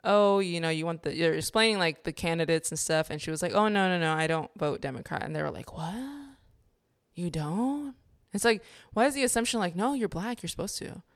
Oh, you know, you want the, you're explaining like the candidates and stuff. And she was like, oh, no, no, no, I don't vote Democrat. And they were like, what? You don't? It's like, why is the assumption like, no, you're black, you're supposed to?